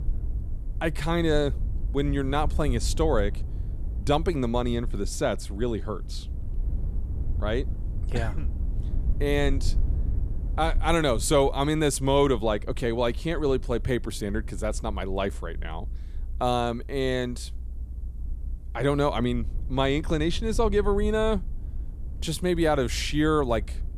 I kind of, when you're not playing historic, dumping the money in for the sets really hurts right yeah and I, I don't know so i'm in this mode of like okay well i can't really play paper standard because that's not my life right now um and i don't know i mean my inclination is i'll give arena just maybe out of sheer like